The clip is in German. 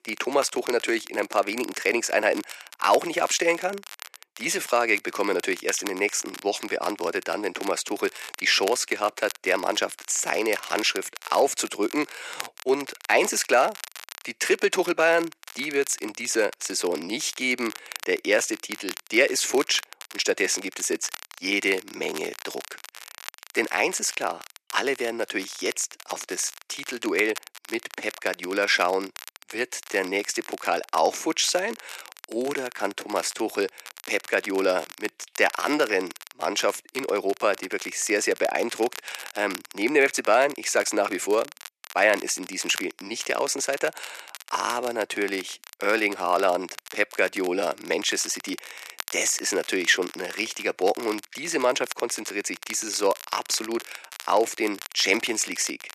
die Thomas Tuchel natürlich in ein paar wenigen Trainingseinheiten auch nicht abstellen kann? Diese Frage bekommen wir natürlich erst in den nächsten Wochen beantwortet, dann, wenn Thomas Tuchel die Chance gehabt hat, der Mannschaft seine Handschrift aufzudrücken. Und eins ist klar: Die Trippeltuchel-Bayern, die wird es in dieser Saison nicht geben. Der erste Titel, der ist futsch. Und stattdessen gibt es jetzt jede Menge Druck. Denn eins ist klar: Alle werden natürlich jetzt auf das Titelduell mit Pep Guardiola schauen. Wird der nächste Pokal auch futsch sein? Oder kann Thomas Tuchel Pep Guardiola mit der anderen Mannschaft in Europa, die wirklich sehr, sehr beeindruckt. Ähm, neben dem FC Bayern, ich sage es nach wie vor, Bayern ist in diesem Spiel nicht der Außenseiter, aber natürlich Erling Haaland, Pep Guardiola, Manchester City, das ist natürlich schon ein richtiger Borken und diese Mannschaft konzentriert sich diese Saison absolut auf den Champions League Sieg.